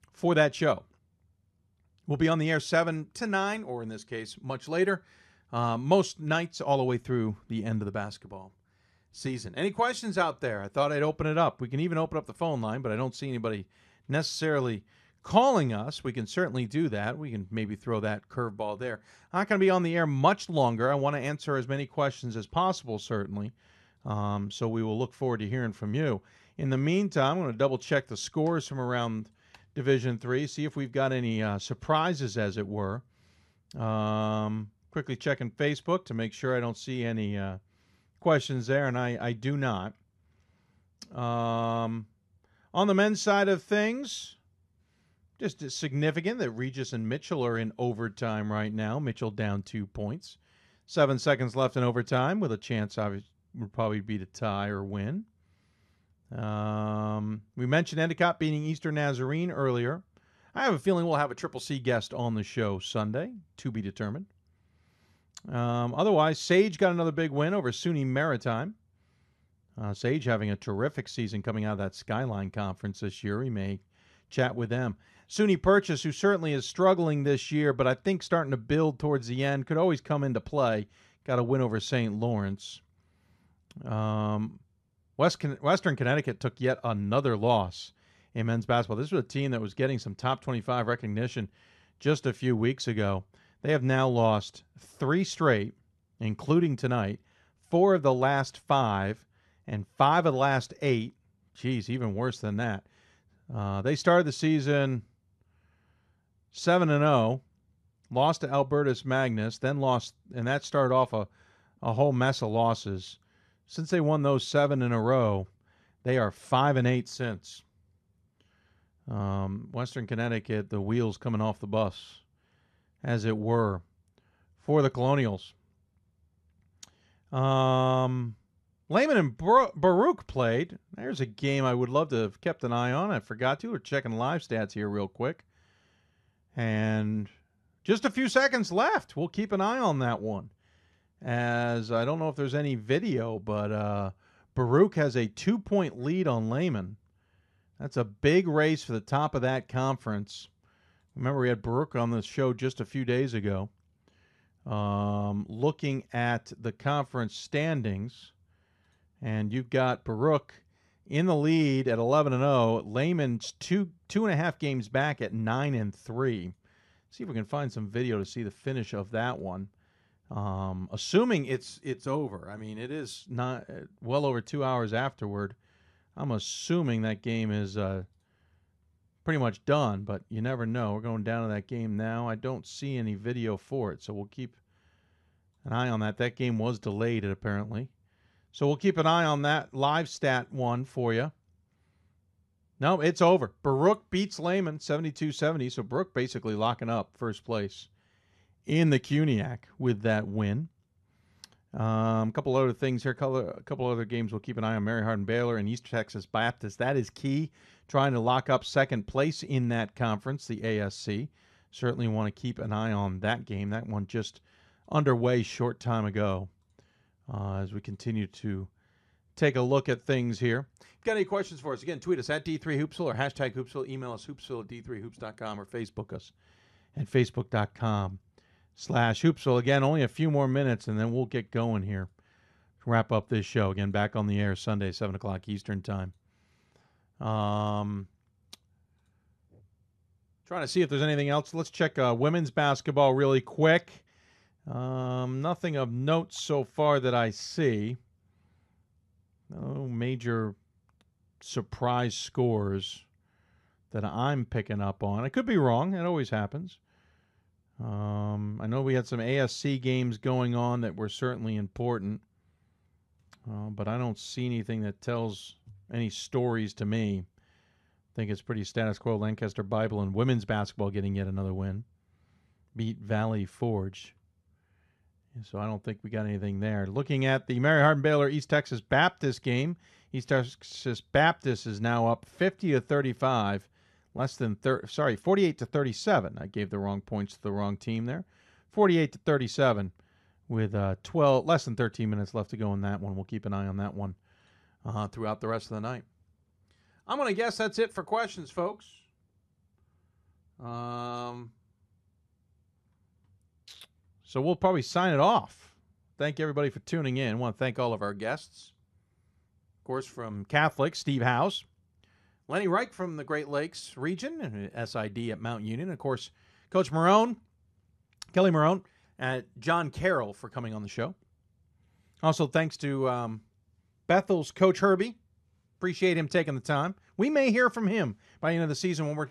for that show. We'll be on the air 7 to 9, or in this case, much later, uh, most nights all the way through the end of the basketball season. Any questions out there? I thought I'd open it up. We can even open up the phone line, but I don't see anybody necessarily. Calling us, we can certainly do that. We can maybe throw that curveball there. I'm not going to be on the air much longer. I want to answer as many questions as possible, certainly. Um, so we will look forward to hearing from you. In the meantime, I'm going to double check the scores from around Division Three, see if we've got any uh, surprises, as it were. Um, quickly checking Facebook to make sure I don't see any uh, questions there, and I, I do not. Um, on the men's side of things, just as significant that Regis and Mitchell are in overtime right now. Mitchell down two points. Seven seconds left in overtime with a chance, obviously, would probably be to tie or win. Um, we mentioned Endicott beating Eastern Nazarene earlier. I have a feeling we'll have a Triple C guest on the show Sunday to be determined. Um, otherwise, Sage got another big win over SUNY Maritime. Uh, Sage having a terrific season coming out of that Skyline conference this year. We may chat with them. SUNY Purchase, who certainly is struggling this year, but I think starting to build towards the end, could always come into play. Got a win over St. Lawrence. Um, West Con- Western Connecticut took yet another loss in men's basketball. This was a team that was getting some top 25 recognition just a few weeks ago. They have now lost three straight, including tonight, four of the last five, and five of the last eight. Geez, even worse than that. Uh, they started the season. 7 and 0 lost to albertus magnus then lost and that started off a, a whole mess of losses since they won those 7 in a row they are 5 and 8 cents um, western connecticut the wheels coming off the bus as it were for the colonials um, lehman and baruch played there's a game i would love to have kept an eye on i forgot to we're checking live stats here real quick and just a few seconds left. We'll keep an eye on that one. As I don't know if there's any video, but uh, Baruch has a two point lead on Lehman. That's a big race for the top of that conference. Remember, we had Baruch on the show just a few days ago um, looking at the conference standings. And you've got Baruch. In the lead at 11 0, Layman's two two and a half games back at nine and three. Let's see if we can find some video to see the finish of that one. Um, assuming it's it's over. I mean, it is not well over two hours afterward. I'm assuming that game is uh, pretty much done, but you never know. We're going down to that game now. I don't see any video for it, so we'll keep an eye on that. That game was delayed, apparently. So we'll keep an eye on that live stat one for you. No, it's over. Baruch beats Lehman, 72-70. So Baruch basically locking up first place in the CUNYAC with that win. A um, couple other things here. Couple, a couple other games we'll keep an eye on. Mary Harden-Baylor and East Texas Baptist. That is key, trying to lock up second place in that conference, the ASC. Certainly want to keep an eye on that game. That one just underway short time ago. Uh, as we continue to take a look at things here. If you've got any questions for us? Again, tweet us at D3 Hoopsville or hashtag Hoopsville. Email us, Hoopsville at D3 Hoops.com or Facebook us at slash Hoopsville. Again, only a few more minutes and then we'll get going here. To wrap up this show. Again, back on the air Sunday, 7 o'clock Eastern time. Um, Trying to see if there's anything else. Let's check uh, women's basketball really quick. Um, nothing of note so far that i see. no major surprise scores that i'm picking up on. i could be wrong. it always happens. Um, i know we had some asc games going on that were certainly important, uh, but i don't see anything that tells any stories to me. i think it's pretty status quo, lancaster bible and women's basketball getting yet another win. Meet valley forge. So I don't think we got anything there. Looking at the Mary harden Baylor East Texas Baptist game, East Texas Baptist is now up 50 to 35, less than 30, sorry, 48 to 37. I gave the wrong points to the wrong team there. 48 to 37, with uh, 12 less than 13 minutes left to go in that one. We'll keep an eye on that one uh, throughout the rest of the night. I'm gonna guess that's it for questions, folks. Um so we'll probably sign it off. Thank you, everybody, for tuning in. I want to thank all of our guests. Of course, from Catholic, Steve House, Lenny Reich from the Great Lakes region and SID at Mount Union. And of course, Coach Marone, Kelly Marone, and John Carroll for coming on the show. Also, thanks to um, Bethel's Coach Herbie. Appreciate him taking the time. We may hear from him by the end of the season when we're